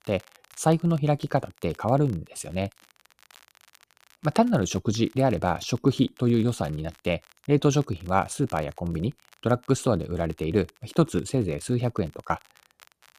て財布の開き方って変わるんですよね、まあ、単なる食事であれば食費という予算になって冷凍食品はスーパーやコンビニドラッグストアで売られている一つせいぜい数百円とか